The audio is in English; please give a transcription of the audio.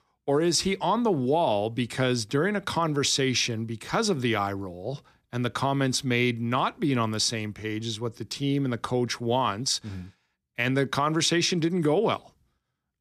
Or is he on the wall because during a conversation, because of the eye roll and the comments made not being on the same page is what the team and the coach wants. Mm-hmm. And the conversation didn't go well